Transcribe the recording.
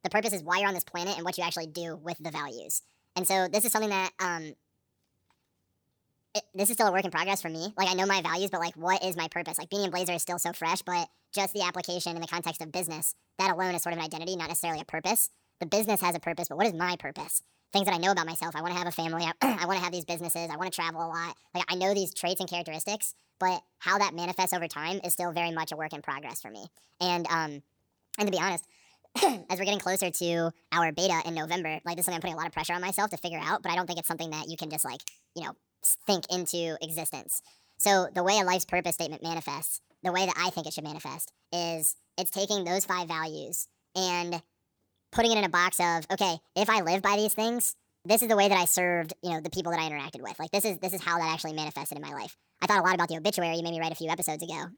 the purpose is why you're on this planet and what you actually do with the values and so this is something that um it, this is still a work in progress for me like i know my values but like what is my purpose like beanie and blazer is still so fresh but just the application in the context of business that alone is sort of an identity not necessarily a purpose the business has a purpose but what is my purpose things that i know about myself i want to have a family I, I want to have these businesses i want to travel a lot like i know these traits and characteristics but how that manifests over time is still very much a work in progress for me and um and to be honest as we're getting closer to our beta in November, like this is something I'm putting a lot of pressure on myself to figure out, but I don't think it's something that you can just like, you know, think into existence. So, the way a life's purpose statement manifests, the way that I think it should manifest, is it's taking those five values and putting it in a box of, okay, if I live by these things, this is the way that I served, you know, the people that I interacted with. Like this is this is how that actually manifested in my life. I thought a lot about the obituary. You made me write a few episodes ago.